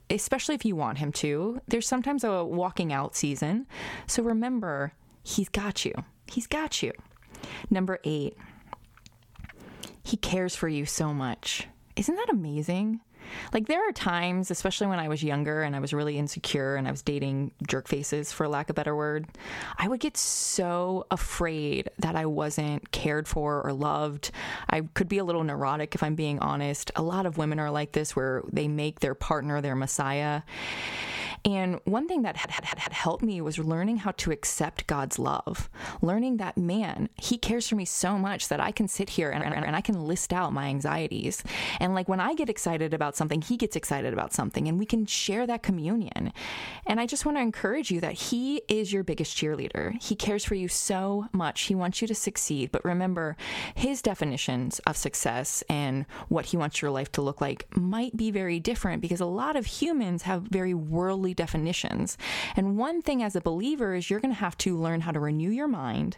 especially if you want him to. There's sometimes a walking out season. So remember, he's got you. He's got you. Number 8 he cares for you so much isn't that amazing like there are times especially when i was younger and i was really insecure and i was dating jerk faces for lack of a better word i would get so afraid that i wasn't cared for or loved I could be a little neurotic if I'm being honest. A lot of women are like this where they make their partner their messiah. And one thing that helped me was learning how to accept God's love, learning that man, he cares for me so much that I can sit here and I can list out my anxieties. And like when I get excited about something, he gets excited about something, and we can share that communion. And I just want to encourage you that he is your biggest cheerleader. He cares for you so much. He wants you to succeed. But remember, his definitions of success and what he wants your life to look like might be very different because a lot of humans have very worldly definitions. And one thing as a believer is you're going to have to learn how to renew your mind